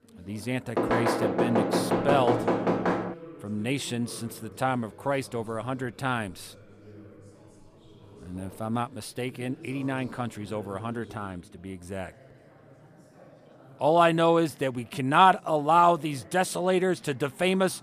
These antichrists have been expelled from nations since the time of Christ over a hundred times. And if I'm not mistaken, eighty-nine countries over a hundred times to be exact. All I know is that we cannot allow these desolators to defame us